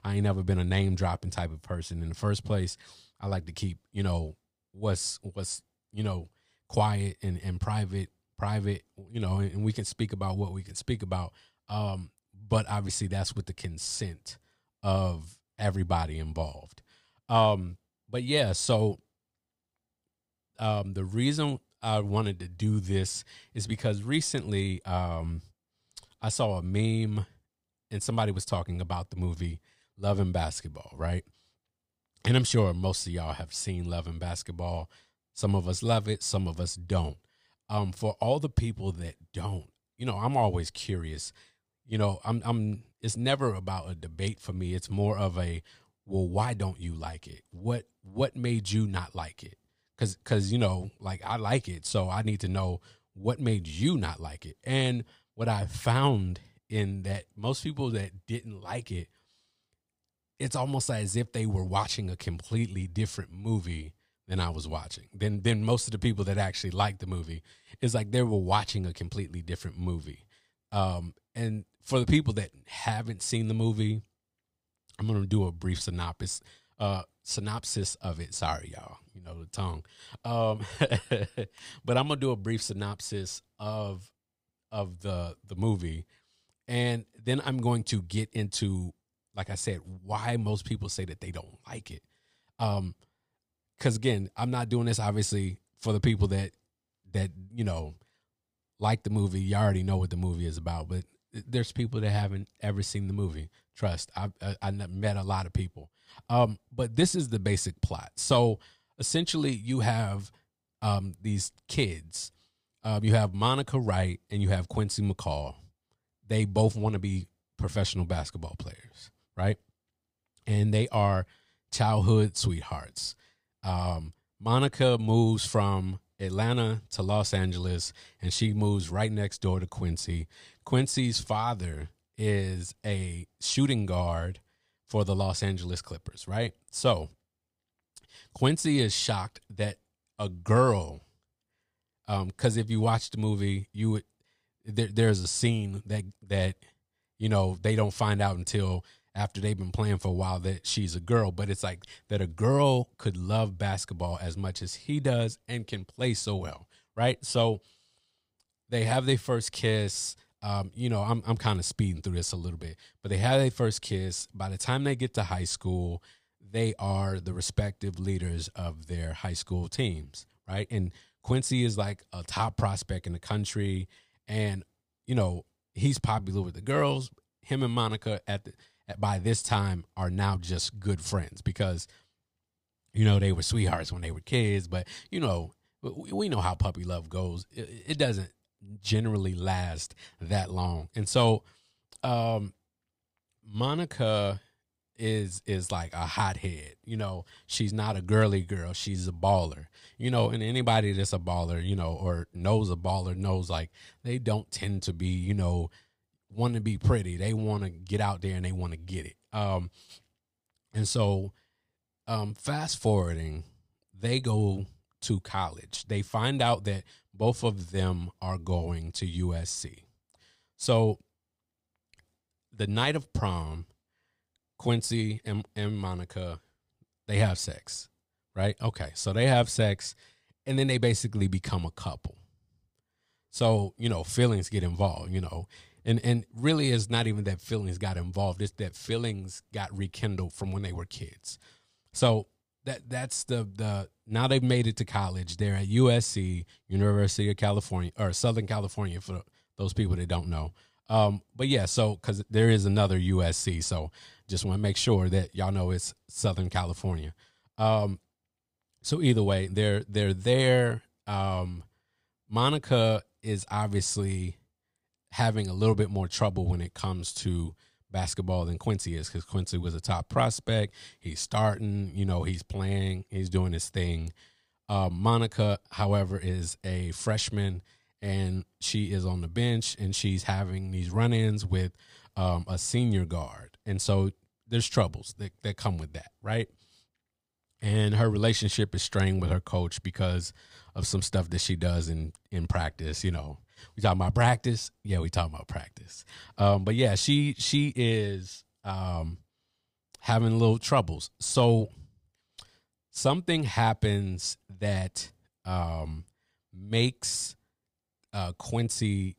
I ain't never been a name dropping type of person in the first place. I like to keep, you know, what's what's, you know, quiet and, and private, private, you know, and we can speak about what we can speak about. Um, but obviously that's with the consent of everybody involved. Um, but yeah, so um the reason I wanted to do this is because recently um, I saw a meme and somebody was talking about the movie Love and Basketball, right? And I'm sure most of y'all have seen Love and Basketball. Some of us love it, some of us don't. Um, for all the people that don't, you know, I'm always curious. You know, I'm, I'm. It's never about a debate for me. It's more of a, well, why don't you like it? What What made you not like it? because cause, you know like i like it so i need to know what made you not like it and what i found in that most people that didn't like it it's almost as if they were watching a completely different movie than i was watching then, then most of the people that actually liked the movie it's like they were watching a completely different movie um and for the people that haven't seen the movie i'm gonna do a brief synopsis uh synopsis of it. Sorry, y'all, you know, the tongue, um, but I'm gonna do a brief synopsis of, of the, the movie. And then I'm going to get into, like I said, why most people say that they don't like it. Um, cause again, I'm not doing this obviously for the people that, that, you know, like the movie, you already know what the movie is about, but there's people that haven't ever seen the movie. Trust, I've, I've met a lot of people. Um, but this is the basic plot. So essentially, you have um, these kids. Um, you have Monica Wright and you have Quincy McCall. They both want to be professional basketball players, right? And they are childhood sweethearts. Um, Monica moves from. Atlanta to Los Angeles, and she moves right next door to Quincy. Quincy's father is a shooting guard for the Los Angeles Clippers, right? So Quincy is shocked that a girl. Because um, if you watch the movie, you would there. There's a scene that that you know they don't find out until. After they've been playing for a while, that she's a girl, but it's like that a girl could love basketball as much as he does and can play so well, right? So, they have their first kiss. Um, you know, I'm I'm kind of speeding through this a little bit, but they have their first kiss. By the time they get to high school, they are the respective leaders of their high school teams, right? And Quincy is like a top prospect in the country, and you know he's popular with the girls. Him and Monica at the by this time are now just good friends because you know they were sweethearts when they were kids but you know we, we know how puppy love goes it, it doesn't generally last that long and so um, monica is is like a hothead you know she's not a girly girl she's a baller you know and anybody that's a baller you know or knows a baller knows like they don't tend to be you know want to be pretty. They want to get out there and they want to get it. Um and so um fast forwarding, they go to college. They find out that both of them are going to USC. So the night of prom, Quincy and, and Monica they have sex, right? Okay. So they have sex and then they basically become a couple. So, you know, feelings get involved, you know. And, and really, it's not even that feelings got involved. It's that feelings got rekindled from when they were kids. So that that's the the now they've made it to college. They're at USC, University of California, or Southern California for those people that don't know. Um, but yeah, so because there is another USC, so just want to make sure that y'all know it's Southern California. Um, so either way, they're they're there. Um, Monica is obviously. Having a little bit more trouble when it comes to basketball than Quincy is because Quincy was a top prospect. He's starting, you know, he's playing, he's doing his thing. Uh, Monica, however, is a freshman and she is on the bench and she's having these run-ins with um, a senior guard, and so there's troubles that that come with that, right? And her relationship is strained with her coach because of some stuff that she does in, in practice, you know we talk about practice yeah we talk about practice um but yeah she she is um having little troubles so something happens that um makes uh quincy